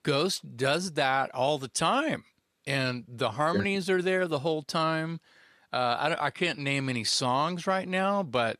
ghost does that all the time and the harmonies yeah. are there the whole time uh I, I can't name any songs right now but